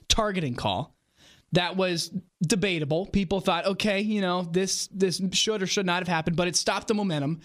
targeting call that was debatable people thought okay you know this this should or should not have happened but it stopped the momentum